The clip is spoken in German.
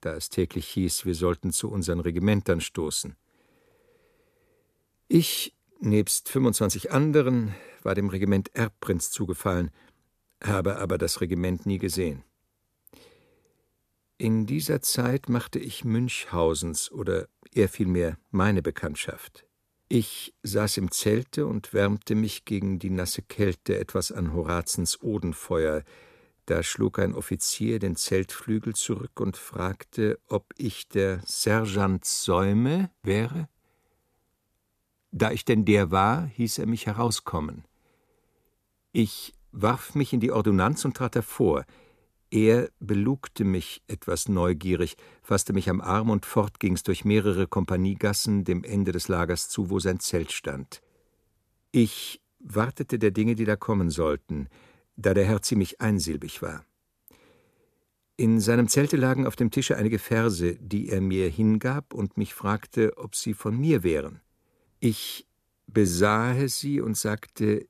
es täglich hieß, wir sollten zu unseren Regimentern stoßen. Ich, nebst fünfundzwanzig anderen, war dem Regiment Erbprinz zugefallen, habe aber das Regiment nie gesehen. In dieser Zeit machte ich Münchhausens oder eher vielmehr meine Bekanntschaft. Ich saß im Zelte und wärmte mich gegen die nasse Kälte etwas an Horazens Odenfeuer, da schlug ein Offizier den Zeltflügel zurück und fragte, ob ich der Sergeant Säume wäre. Da ich denn der war, hieß er mich herauskommen. Ich warf mich in die Ordnanz und trat hervor. Er belugte mich etwas neugierig, faßte mich am Arm und fort ging's durch mehrere Kompaniegassen dem Ende des Lagers zu, wo sein Zelt stand. Ich wartete der Dinge, die da kommen sollten da der Herr ziemlich einsilbig war. In seinem Zelte lagen auf dem Tische einige Verse, die er mir hingab und mich fragte, ob sie von mir wären. Ich besahe sie und sagte